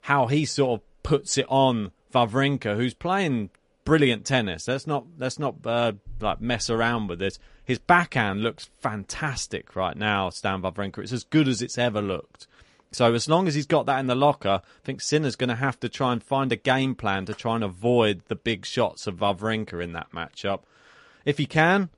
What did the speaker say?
how he sort of puts it on Vavrinka, who's playing brilliant tennis. Let's not let's not uh, like mess around with this. His backhand looks fantastic right now, Stan Vavrinka. It's as good as it's ever looked. So, as long as he's got that in the locker, I think Sinner's going to have to try and find a game plan to try and avoid the big shots of Vavrenka in that matchup. If he can,